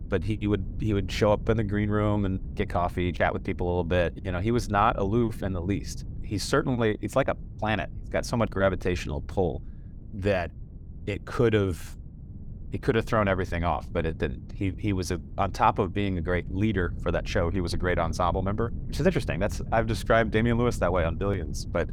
But he, he would he would show up in the green room and get coffee, chat with people a little bit. You know, he was not aloof in the least. He's certainly it's like a planet. He's got so much gravitational pull that it could have could have thrown everything off, but it didn't. He he was a, on top of being a great leader for that show. He was a great ensemble member, which is interesting. That's I've described Damian Lewis that way on Billions, but